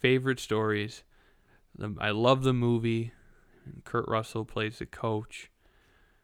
stories. I love the movie. Kurt Russell plays the coach.